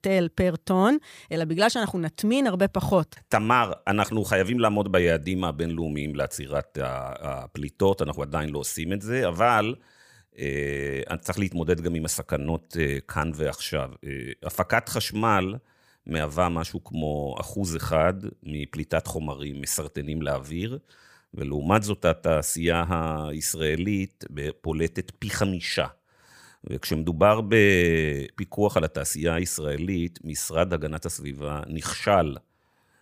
פר טון, אלא בגלל שאנחנו נטמין הרבה פחות. תמר, אנחנו חייבים לעמוד ביעדים הבינלאומיים לעצירת הפליטות, אנחנו עדיין לא עושים את זה, אבל אה, צריך להתמודד גם עם הסכנות אה, כאן ועכשיו. אה, הפקת חשמל מהווה משהו כמו אחוז אחד מפליטת חומרים מסרטנים לאוויר. ולעומת זאת התעשייה הישראלית פולטת פי חמישה. וכשמדובר בפיקוח על התעשייה הישראלית, משרד הגנת הסביבה נכשל